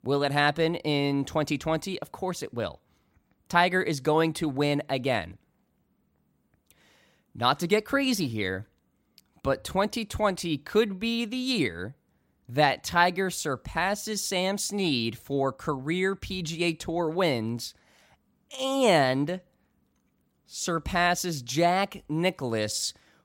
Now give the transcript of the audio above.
Will it happen in 2020? Of course it will. Tiger is going to win again. Not to get crazy here, but 2020 could be the year. That Tiger surpasses Sam Sneed for career PGA Tour wins and surpasses Jack Nicholas